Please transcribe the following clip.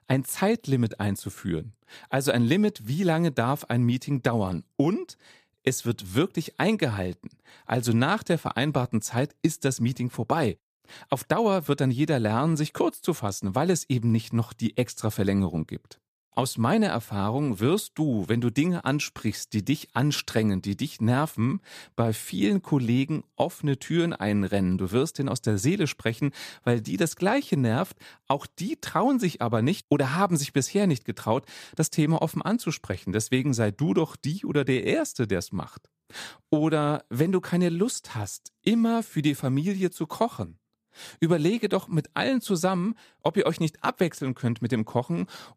ein Zeitlimit einzuführen. Also ein Limit, wie lange darf ein Meeting dauern und es wird wirklich eingehalten. Also nach der vereinbarten Zeit ist das Meeting vorbei. Auf Dauer wird dann jeder lernen, sich kurz zu fassen, weil es eben nicht noch die extra Verlängerung gibt. Aus meiner Erfahrung wirst du, wenn du Dinge ansprichst, die dich anstrengen, die dich nerven, bei vielen Kollegen offene Türen einrennen. Du wirst denen aus der Seele sprechen, weil die das gleiche nervt, auch die trauen sich aber nicht oder haben sich bisher nicht getraut, das Thema offen anzusprechen. Deswegen sei du doch die oder der Erste, der es macht. Oder wenn du keine Lust hast, immer für die Familie zu kochen überlege doch mit allen zusammen, ob ihr euch nicht abwechseln könnt mit dem Kochen